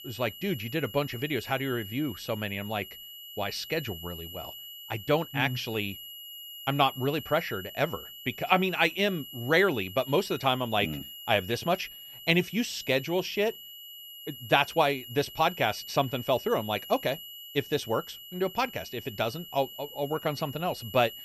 was like dude you did a bunch of videos how do you review so many and i'm like why well, schedule really well i don't mm-hmm. actually i'm not really pressured ever because i mean i am rarely but most of the time i'm like mm-hmm. i have this much and if you schedule shit that's why this podcast something fell through i'm like okay if this works we can do a podcast if it doesn't I'll, I'll work on something else but